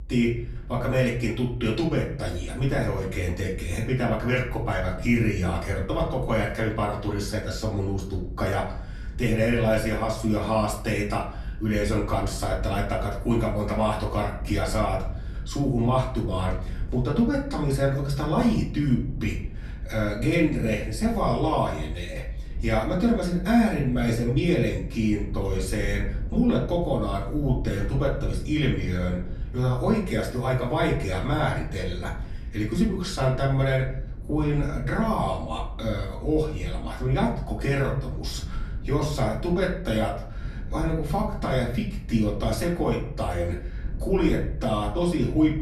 vaikka meillekin tuttuja tubettajia, mitä he oikein tekee. He pitää vaikka verkkopäiväkirjaa, kertovat koko ajan, että kävin parturissa ja tässä on mun uusi tukka ja tehdä erilaisia hassuja haasteita yleisön kanssa, että laittaa kuinka monta vahtokarkkia saat suuhun mahtumaan. Mutta tubettamisen oikeastaan lajityyppi, ö, genre, niin se vaan laajenee. Ja mä törmäsin äärimmäisen mielenkiintoiseen, mulle kokonaan uuteen tubettamisilmiöön, jota on oikeasti on aika vaikea määritellä. Eli kysymyksessä on tämmöinen – kuin draamaohjelma, tämmöinen jatkokertomus, jossa tubettajat vähän niin kuin fakta ja fiktiota sekoittain kuljettaa tosi